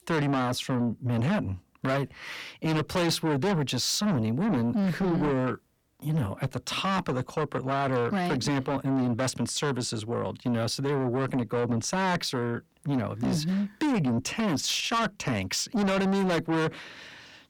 30 miles from manhattan right in a place where there were just so many women mm-hmm. who were you know at the top of the corporate ladder right. for example in the investment services world you know so they were working at goldman sachs or you know these mm-hmm. big intense shark tanks you know what i mean like we're